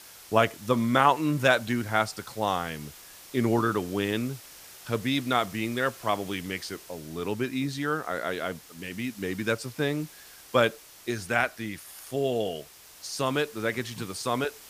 Like the mountain that dude has to climb in order to win, Habib not being there probably makes it a little bit easier. I, I, I maybe maybe that's a thing, but is that the full summit? Does that get you to the summit uh,